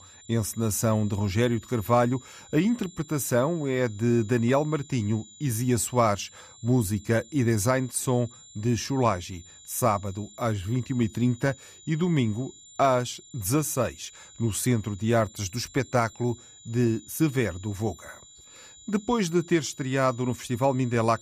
Encenação de Rogério de Carvalho. A interpretação é de Daniel Martinho e Zia Soares. Música e design de som de Chulagi, Sábado às 21h30 e domingo às 16 no Centro de Artes do Espetáculo de Sever do Voga. Depois de ter estreado no Festival Mindelac